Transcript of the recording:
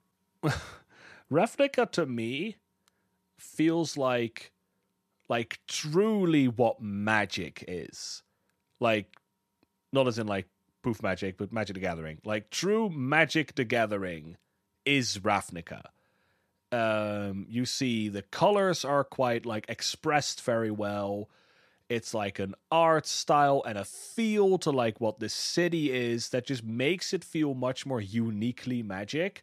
replica to me feels like like truly what magic is like not as in like poof magic but magic the gathering like true magic the gathering is Ravnica. Um, you see, the colors are quite like expressed very well. It's like an art style and a feel to like what this city is that just makes it feel much more uniquely magic